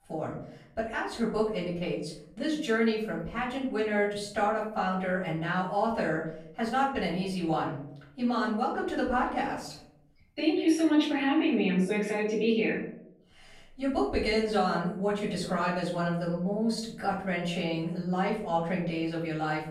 But as her book indicates, this journey from pageant winner to startup founder and now author has not been an easy one. Iman, welcome to the podcast. Thank you so much for having me. I'm so excited to be here. Your book begins on what you describe as one of the most gut wrenching, life altering days of your life